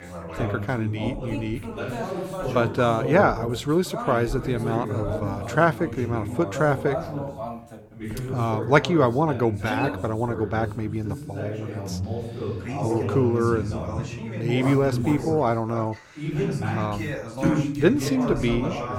think are kind of neat and unique. But uh, yeah, I was really surprised at the amount of uh, traffic, the amount of foot traffic. Uh, like you, I want to go back, but I want to go back maybe in the fall when it's, a little cooler and maybe less people. I don't know. Um, didn't seem to be